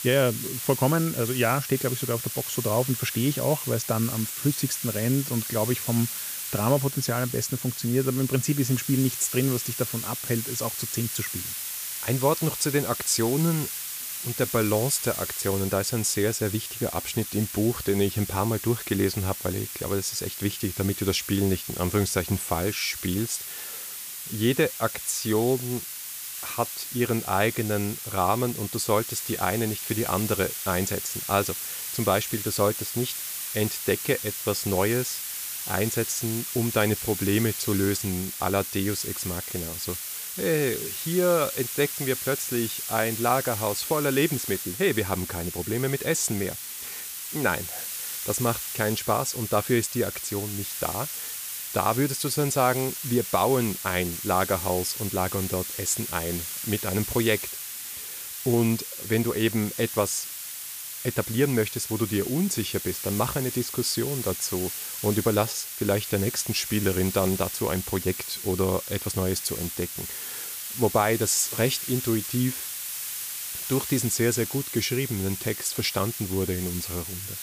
Ja, ja, vollkommen. Also, ja, steht, glaube ich, sogar auf der Box so drauf und verstehe ich auch, weil es dann am flüssigsten rennt und, glaube ich, vom Dramapotenzial am besten funktioniert. Aber im Prinzip ist im Spiel nichts drin, was dich davon abhält, es auch zu zehn zu spielen. Ein Wort noch zu den Aktionen und der Balance der Aktionen. Da ist ein sehr, sehr wichtiger Abschnitt im Buch, den ich ein paar Mal durchgelesen habe, weil ich glaube, das ist echt wichtig, damit du das Spiel nicht in Anführungszeichen falsch spielst. Jede Aktion. Hat ihren eigenen Rahmen und du solltest die eine nicht für die andere einsetzen. Also, zum Beispiel, du solltest nicht Entdecke etwas Neues einsetzen, um deine Probleme zu lösen, a la Deus Ex Machina. So. Also, hey, hier entdecken wir plötzlich ein Lagerhaus voller Lebensmittel. Hey, wir haben keine Probleme mit Essen mehr. Nein, das macht keinen Spaß und dafür ist die Aktion nicht da. Da würdest du dann sagen, wir bauen ein Lagerhaus und lagern dort Essen ein mit einem Projekt. Und wenn du eben etwas etablieren möchtest, wo du dir unsicher bist, dann mach eine Diskussion dazu und überlass vielleicht der nächsten Spielerin dann dazu ein Projekt oder etwas Neues zu entdecken. Wobei das recht intuitiv durch diesen sehr, sehr gut geschriebenen Text verstanden wurde in unserer Runde.